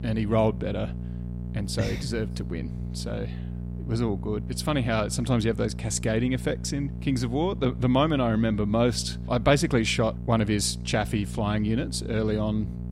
and he rolled better and so he deserved to win so it was all good. It's funny how sometimes you have those cascading effects in Kings of War. The the moment I remember most, I basically shot one of his chaffy flying units early on